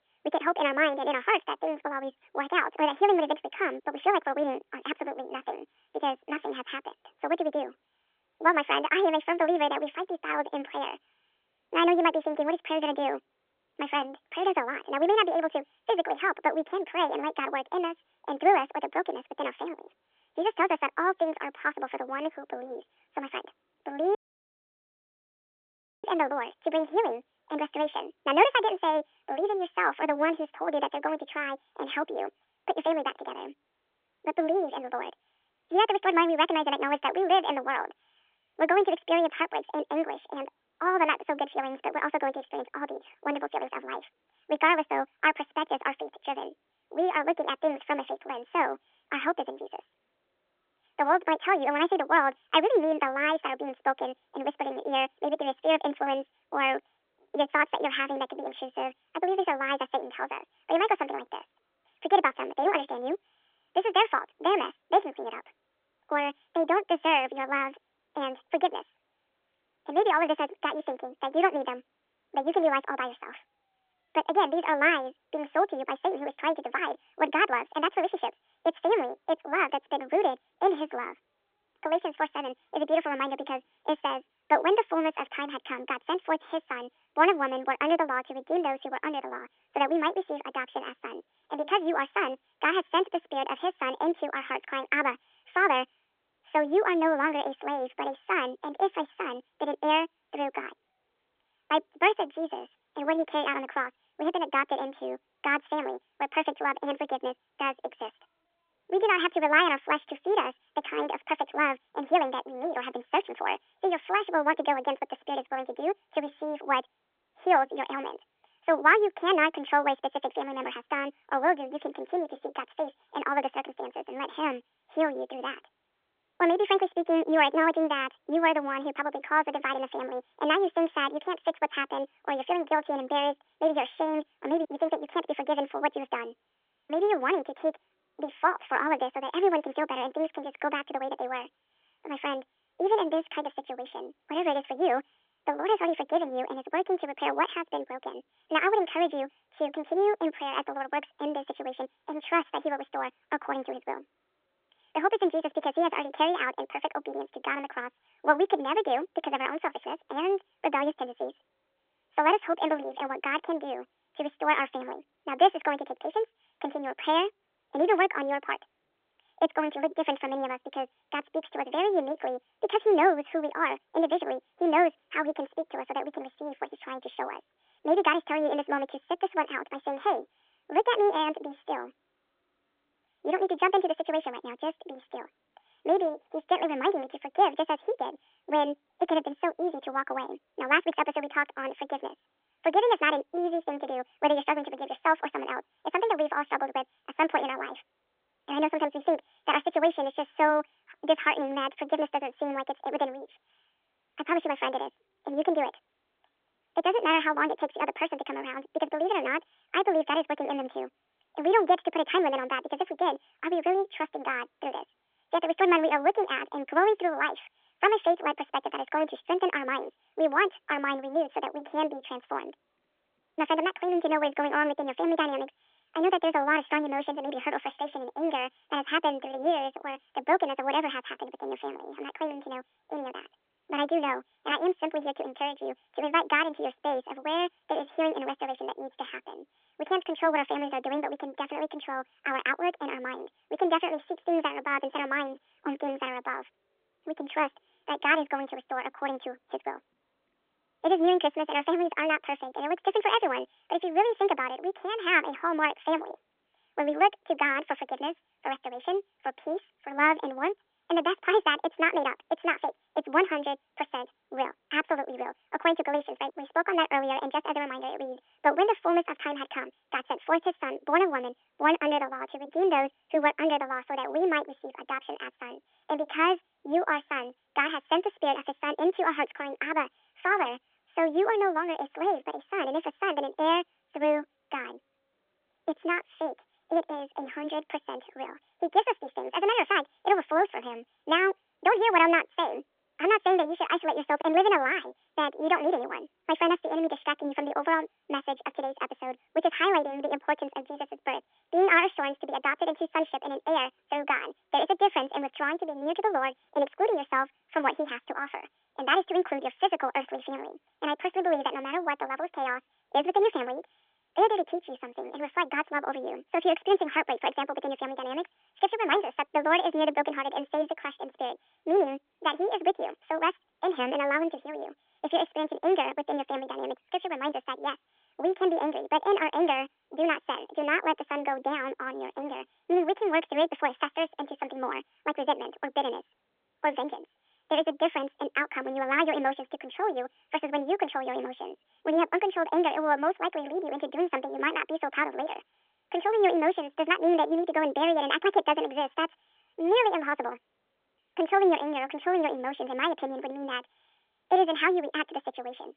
We get hope in our mind and in our hearts that things will always work out or that healing would eventually come, but we feel like we're waiting on absolutely nothing because nothing has happened. So, what do we do? Well, my friend, I am a firm believer that we fight these battles in prayer. I know you might be thinking, what is prayer going to do? My friend, prayer does a lot. Now, we may not be able to physically help, but we can pray and let God work in us. And through us, or the brokenness within our family. Jesus tells us that all things are possible for the one who believes. So, my friend, believe in the Lord to bring healing and restoration. Now, notice I didn't say believe in yourself or the one who's told you that they're going to try and help you put your family back together, but believe in the Lord. Here at the Restored Mind, we recognize and acknowledge that we live in the world. We're going to experience heartbreaks and anguish and all the not so good feelings, but we're also going to experience all the wonderful feelings of life. Regardless, though, our perspectives are faith driven. We are looking at things from a faith lens, so our hope is in Jesus. The world might tell you, and when I say the world, I really mean the lies that are being spoken and whispered in your ear, maybe through a sphere of influence or your thoughts that you're having that could be intrusive. I believe these are lies that Satan tells us, but it might go something like this Forget about them. They don't understand you. This is their fault, their mess. They can clean it up. Or they don't deserve your love and forgiveness. And maybe all of this has got you thinking that you don't need them, that you can do life all by yourself. But again, these are lies. Being sold to you by Satan, who is trying to divide what God loves, and that's relationships. It's family. It's love that's been rooted in His love. Galatians 4 7 is a beautiful reminder because it says, But when the fullness of time had come, God sent forth His Son, born of woman, born under the law, to redeem those who were under the law, so that we might receive adoption as sons. And because you are sons, God has sent the Spirit of His Son into our hearts, crying, Abba, Father, so you are no longer a slave, but a son, and if a son, then an heir through God. By the birth of Jesus and what He carried out on the cross, we have been adopted into God's family where perfect love and forgiveness does exist. We do not have to rely on our flesh to feed us the kind of perfect love and healing that we need or have been searching for. See your flesh will want to go against what the Spirit is willing to do to receive what heals your ailment. So while you cannot control what a specific family member has done or will do, you can continue to see God's face in all of the circumstances and let him heal you through that. Or maybe frankly speaking, you are acknowledging that, you are the one who probably caused the divide in the family and now you think that you can't fix what's happened or you're feeling guilty and embarrassed maybe you're ashamed or maybe you think that you can't be forgiven for what you have done. maybe you're wanting to take the fault for all of this so that everyone can feel better and things can just go back to the way that they were but my friend even in this kind of situation whatever it is for you. The Lord has already forgiven you and is working to repair what has been broken. Now, I would encourage you to continue in prayer as the Lord works in this situation and trust that He will restore according to His will. The hope is in Jesus because He has already carried out in perfect obedience to God on the cross what we could never do because of our own selfishness and rebellious tendencies. So let us hope and believe in what God can do. To restore our family. Now, this is going to take patience, continual prayer, and even work on your part. It's going to look different for many of us because God speaks to us very uniquely because he knows who we are individually. He knows how he can speak to us so that we can receive what he's trying to show us. Maybe God is telling you in this moment to sit this one out by saying, Hey, look at me and be still. You don't need to jump into the situation right now. Just be still. Maybe he's gently reminding you to forgive just as he did when it could have been so easy to walk away. Now, last week's episode, we talked on forgiveness. Forgiving is not an easy thing to do, whether you're struggling to forgive yourself or someone else. It's something that we've all struggled with at some point in our life. And I know sometimes we think that our situation is just so. Disheartening that forgiveness doesn't seem like it's within reach. I promise you, my friend, it is. And you can do it. It doesn't matter how long it takes the other person to come around, because believe it or not, I believe God is working in them too. And we don't get to put a time limit on that, because if we did, are we really trusting God through this? See, at the restored mind, we are looking at and growing through life from a faith led perspective that is going to strengthen our minds. We want our mind renewed so that we can be transformed. My friend, I'm not claiming to know what is going on within your family dynamics. I know that there's a lot of strong emotions and maybe hurt or frustration and anger that has happened through the years or the brokenness of whatever has happened within your family. I'm not claiming to know any of that. But I do know, and I am simply here to encourage you to invite God into your space of where. There is healing and restoration that needs to happen. We can't control what our families are doing, but we can definitely control our outlook and our mind. We can definitely seek things that are above and set our minds on things that are above. We can trust that God is going to restore according to his will. It is nearing Christmas, and our families are not perfect, and it looks different for everyone. But if you really think about it, we can have a Hallmark family. When we look to God for forgiveness, for restoration, for peace, for love and warmth. And the best part is that it's not made up, it's not fake. It's 100% real, absolutely real. According to Galatians, right? We spoke on that earlier. And just as a reminder, it reads But when the fullness of time had come, God sent forth his son, born of woman, born under the law, to redeem those who were under the law, so that we might receive adoption as sons and because you are sons god has sent the spirit of his son into our hearts crying abba father so you are no longer a slave but a son and if a son then an heir through god it's not fake it is a hundred percent real he gives us these things as a matter of fact it overflows from him now don't hear what i'm not saying i'm not saying that you should isolate yourself and live in a lie that you don't need anyone, my friend. That's the enemy distracting you from the overall message of today's episode, which is highlighting the importance of Jesus's birth, being our assurance to be adopted into sonship and an heir through God. There is a difference in withdrawing to be near to the Lord and excluding yourself from what He has to offer, and that is to include your physical earthly family. And I personally believe that no matter what the level of chaos is within your family. They are there to teach you something and reflect God's love over you. So, if you're experiencing heartbreak, for example, within your family dynamics, scripture reminds us that the Lord is near the brokenhearted and saves the crushed in spirit, meaning that He is with you. So, rest in Him and allow Him to heal you. If you're experiencing anger within your family dynamics, scripture reminds us that yes, we can be angry, but in our anger, do not sin. Do not let the sun go down on your anger. Meaning, we can work through it before it festers into something more, like resentment or bitterness or vengeance. There is a difference in outcome when you allow your emotions to control you versus when you control your emotions. When you have uncontrolled anger, it will most likely lead you into doing something you might not be so proud of later. Controlling your emotions does not mean that you need to go and bury it and act like it doesn't exist. That's nearly impossible. Controlling your anger or controlling your emotions, in my opinion, would mean that it is in how you react to the situation.